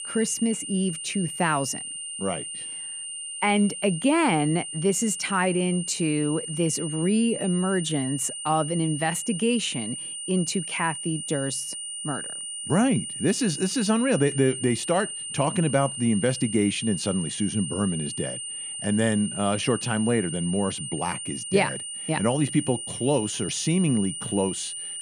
Christmas Eve 2000. Right and again this is tied into this reemergence of an investigation into kathy durst's murder right this is, this is unreal they, they, they start talking about the investigation and suddenly susan berman is dead and then uh, a short time later then morris black is dead yeah. Yeah. and all these people close or seemingly close